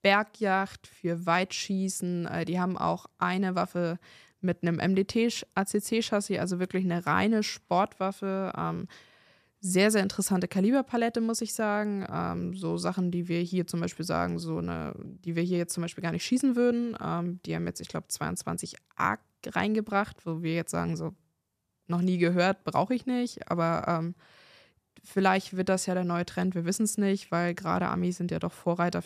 Bergjacht, für Weitschießen. Äh, die haben auch eine Waffe mit einem MDT-ACC-Chassis, also wirklich eine reine Sportwaffe. Ähm, sehr, sehr interessante Kaliberpalette, muss ich sagen. Ähm, so Sachen, die wir hier zum Beispiel sagen, so eine, die wir hier jetzt zum Beispiel gar nicht schießen würden. Ähm, die haben jetzt, ich glaube, 22 AK, Reingebracht, wo wir jetzt sagen, so noch nie gehört, brauche ich nicht. Aber ähm, vielleicht wird das ja der neue Trend, wir wissen es nicht, weil gerade Amis sind ja doch Vorreiter